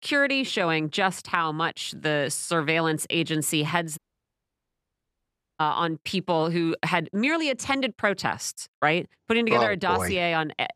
showing just how much the surveillance agency heads Uh, on people who had merely attended protests, right? Putting together oh, a dossier boy. on